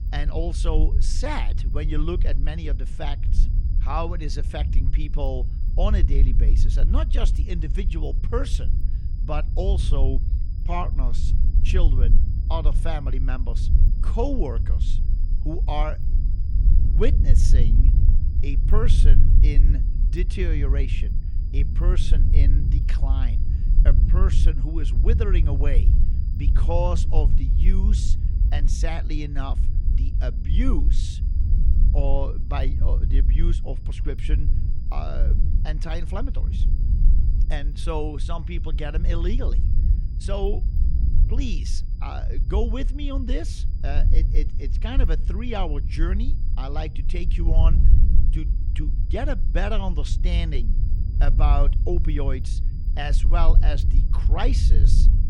And also, sad when you look at many of the facts, how it is affecting people on a daily basis, and not just the individual person, but also partners, children, other family members, co workers who are witnessing a person in deterioration, a person in decline, a person who is withering away because of the use and sadly enough the abuse or by or the abuse of prescription uh, anti-inflammatories. and so some people get them illegally. so please uh, go with me on this. Uh, it, it, it's kind of a three-hour journey. i like to take you on. To get a better understanding about opioids as well as the crisis